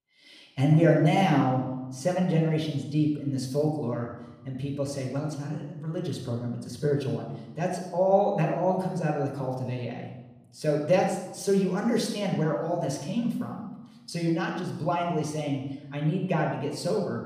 and we are now seven generations deep in this folklore and people say well it's not a religious program it's a spiritual one that's all that all comes out of the cult of aa so that's so you understand where all this came from so you're not just blindly saying i need god to get sober